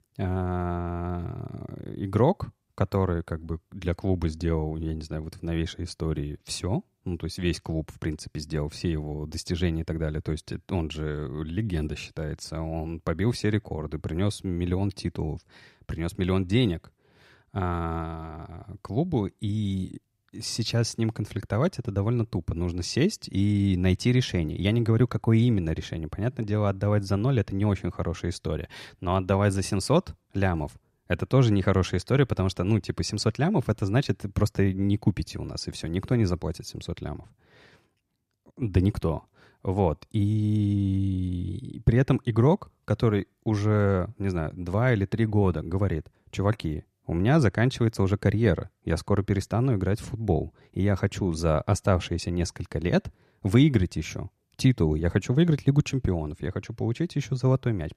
игрок, который как бы для клуба сделал, я не знаю, вот в новейшей истории все, ну, то есть весь клуб, в принципе, сделал все его достижения и так далее, то есть он же легенда считается, он побил все рекорды, принес миллион титулов, принес миллион денег, клубу и сейчас с ним конфликтовать это довольно тупо нужно сесть и найти решение я не говорю какое именно решение понятное дело отдавать за ноль это не очень хорошая история но отдавать за 700 лямов это тоже не хорошая история потому что ну типа 700 лямов это значит просто не купите у нас и все никто не заплатит 700 лямов да никто вот и при этом игрок который уже не знаю 2 или 3 года говорит чуваки у меня заканчивается уже карьера. Я скоро перестану играть в футбол. И я хочу за оставшиеся несколько лет выиграть еще титул. Я хочу выиграть Лигу чемпионов. Я хочу получить еще золотой